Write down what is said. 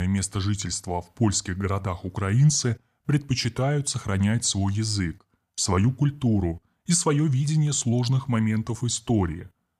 место жительства в польских городах украинцы предпочитают сохранять свой язык, свою культуру и свое видение сложных моментов истории,